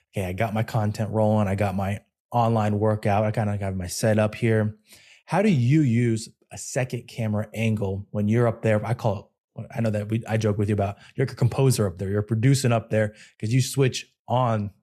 I got my content rolling. I got my online workout. I kind of got my setup here. How do you use a second camera angle when you're up there? I call it, I know that we, I joke with you about you're a composer up there, you're producing up there because you switch on.